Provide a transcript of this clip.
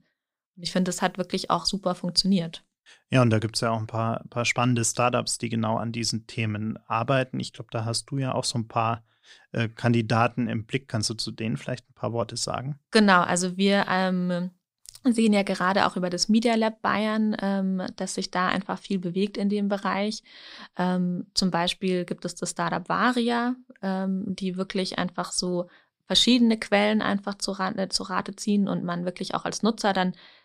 Und Ich finde, das hat wirklich auch super funktioniert. Ja, und da gibt es ja auch ein paar, ein paar spannende Startups, die genau an diesen Themen arbeiten. Ich glaube, da hast du ja auch so ein paar äh, Kandidaten im Blick. Kannst du zu denen vielleicht ein paar Worte sagen? Genau, also wir ähm, sehen ja gerade auch über das Media Lab Bayern, ähm, dass sich da einfach viel bewegt in dem Bereich. Ähm, zum Beispiel gibt es das Startup Varia, ähm, die wirklich einfach so verschiedene Quellen einfach zu rate ziehen und man wirklich auch als Nutzer dann